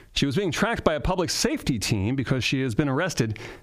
She was being tracked by a public safety team because she has been arrested